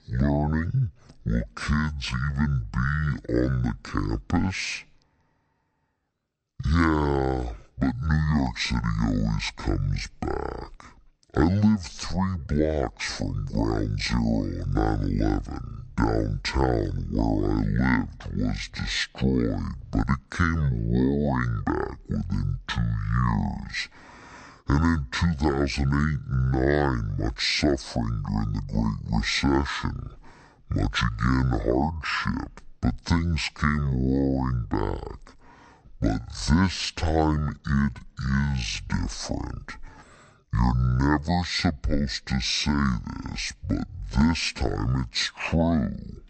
learning? Will kids even be on the campus? Yeah, but New York City always comes back. I live three blocks from Ground Zero on 9/11. Downtown where I lived was destroyed, but it came roaring back within two years. And in 2008 and nine, much suffering during the Great Recession, much again hardship, but things came roaring back. But this time it is different. You're never supposed to say this, but this time it's true.